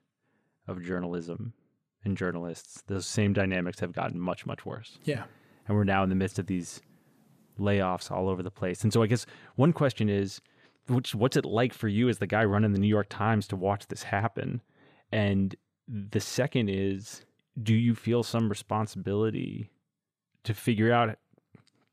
of journalism and journalists, those same dynamics have gotten much, much worse. Yeah. And we're now in the midst of these layoffs all over the place. And so I guess one question is, which what's it like for you as the guy running the New York Times to watch this happen? And the second is, do you feel some responsibility to figure out